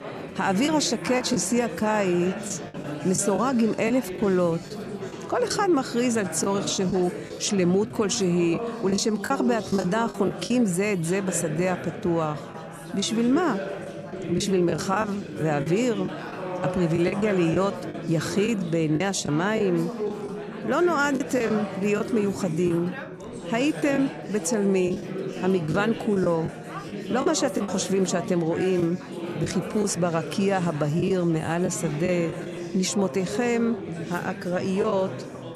האוויר השקט של שיא הקיץ מסורג עם אלף קולות. כל אחד מכריז על צורך שהוא שלמות כלשהי, ולשם כך בהתמדה חונקים זה את זה בשדה הפתוח. בשביל מה? בשביל מרחב ואוויר? הפריבילגיה להיות יחיד בעיני השמיים? לא נועדתם להיות מיוחדים. הייתם בצלמי, המגוון כולו. לא מה שאתם חושבים שאתם רואים בחיפוש ברקיע הבהיר מעל השדה. נשמותיכם האקראיות